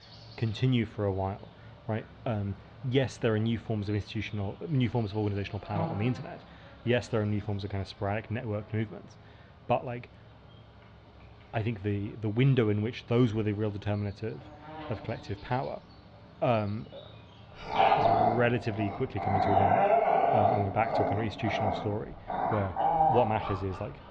continue for a while, right? Um, yes, there are new forms of institutional, new forms of organizational power on the internet. Yes, there are new forms of kind of sporadic network movements, but like, I think the the window in which those were the real determinative. Of collective power um is relatively quickly coming to an end um, and we're back to a kind of institutional story where what matters is like